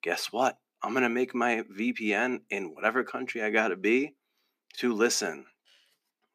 guess what i'm going to make my vpn in whatever country i got to be to listen